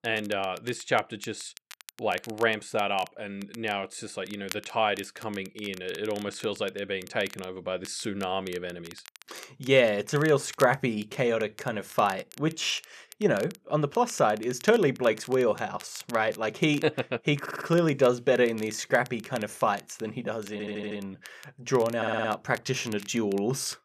And uh, this chapter just like ramps that up. And now it's just like, you know, the tide is coming in. It, it almost feels like they're being taken over by this tsunami of enemies. Yeah, it's a real scrappy, chaotic kind of fight. Which, you know, on the plus side, is totally Blake's wheelhouse, right? Like he he clearly does better in these scrappy kind of fights than he does in drawn out practitioner duels.